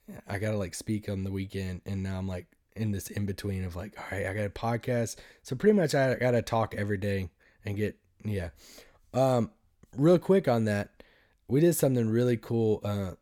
I gotta like speak on the weekend and now I'm like in this in between of like, all right, I got a podcast. So pretty much I gotta talk every day and get yeah. Um real quick on that, we did something really cool uh